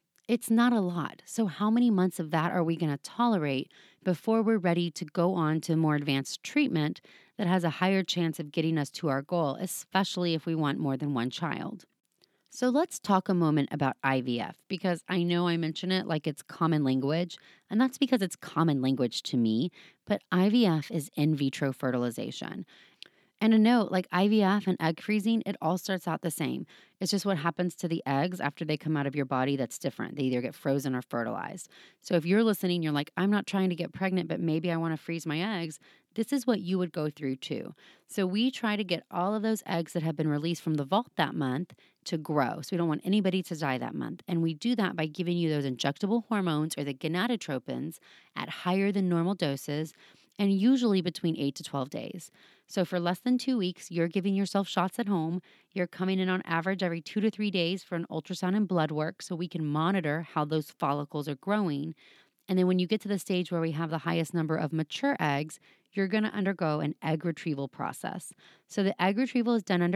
it's not a lot. So, how many months of that are we gonna tolerate before we're ready to go on to more advanced treatment that has a higher chance of getting us to our goal, especially if we want more than one child? So, let's talk a moment about IVF because I know I mention it like it's common language, and that's because it's common language to me, but IVF is in vitro fertilization. And a note like IVF and egg freezing, it all starts out the same. It's just what happens to the eggs after they come out of your body that's different. They either get frozen or fertilized. So if you're listening, you're like, I'm not trying to get pregnant, but maybe I want to freeze my eggs. This is what you would go through too. So we try to get all of those eggs that have been released from the vault that month to grow. So we don't want anybody to die that month. And we do that by giving you those injectable hormones or the gonadotropins at higher than normal doses. And usually between eight to 12 days. So, for less than two weeks, you're giving yourself shots at home. You're coming in on average every two to three days for an ultrasound and blood work so we can monitor how those follicles are growing. And then, when you get to the stage where we have the highest number of mature eggs, you're going to undergo an egg retrieval process. So, the egg retrieval is done